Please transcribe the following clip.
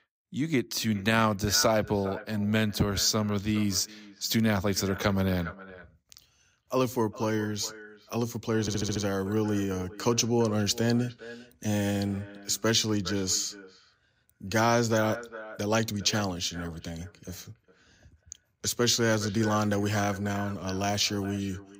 you get to now disciple and mentor some of these student athletes that are coming in. I look for players i look for players that are really uh, coachable and understanding and especially just guys that I, that like to be challenged and everything if, especially as a d-line that we have now uh, last year we